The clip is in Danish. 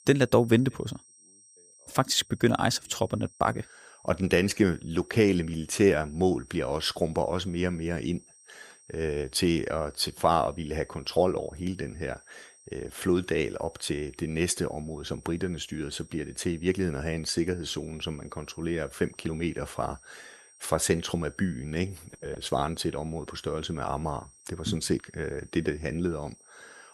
den lader dog vente på sig faktisk begynder ISAF-tropperne at bakke. Og den danske lokale militære mål bliver også skrumper også mere og mere ind øh, til at far og ville have kontrol over hele den her øh, floddal op til det næste område, som britterne styrede. Så bliver det til i virkeligheden at have en sikkerhedszone, som man kontrollerer 5 km fra, fra centrum af byen, øh, svarende til et område på størrelse med Amager. Det var sådan set øh, det, det handlede om.